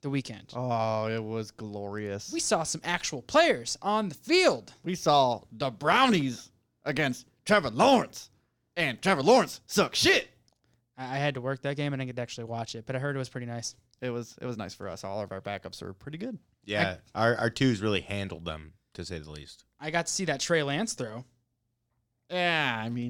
The weekend. Oh, it was glorious. We saw some actual players on the field. We saw the Brownies against Trevor Lawrence. And Trevor Lawrence sucks shit. I had to work that game and I could actually watch it, but I heard it was pretty nice. It was it was nice for us. All of our backups were pretty good. Yeah. I, our, our twos really handled them, to say the least. I got to see that Trey Lance throw. Yeah, I